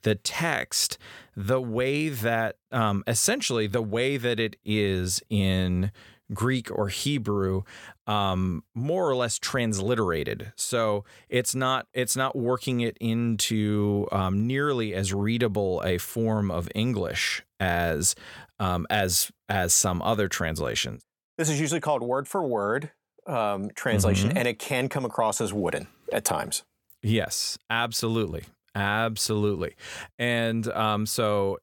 the text the way that um, essentially the way that it is in Greek or Hebrew um, more or less transliterated. So it's not it's not working it into um, nearly as readable a form of English as, um, as, as some other translations. This is usually called word for word. Um, translation mm-hmm. and it can come across as wooden at times. Yes, absolutely, absolutely. And um, so,